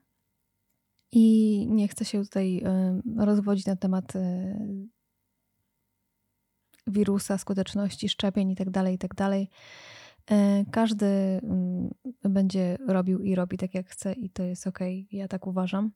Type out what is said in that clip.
I nie chcę się tutaj rozwodzić na temat wirusa, skuteczności, szczepień itd. itd. Każdy. Będzie robił i robi tak jak chce, i to jest ok, ja tak uważam.